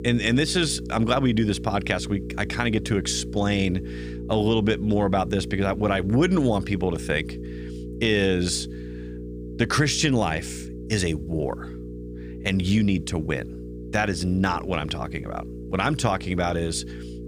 and, and this is, I'm glad we do this podcast. We, I kind of get to explain a little bit more about this because I, what I wouldn't want people to think is the Christian life is a war and you need to win. That is not what I'm talking about. What I'm talking about is